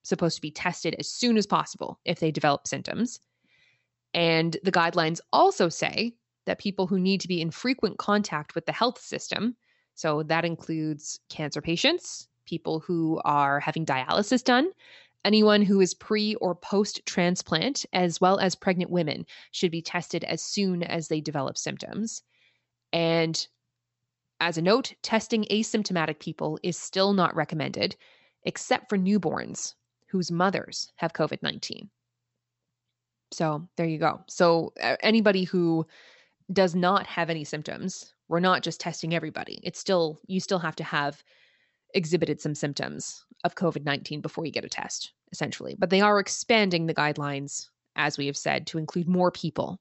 supposed to be tested as soon as possible if they develop symptoms. And the guidelines also say that people who need to be in frequent contact with the health system. So that includes cancer patients, people who are having dialysis done, anyone who is pre or post transplant, as well as pregnant women, should be tested as soon as they develop symptoms. And as a note, testing asymptomatic people is still not recommended, except for newborns whose mothers have COVID 19 so there you go so uh, anybody who does not have any symptoms we're not just testing everybody it's still you still have to have exhibited some symptoms of covid-19 before you get a test essentially but they are expanding the guidelines as we have said to include more people